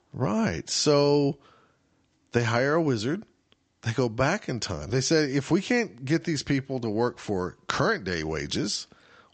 right? So they hire a wizard. They go back in time. They say if we can't get these people to work for current day wages,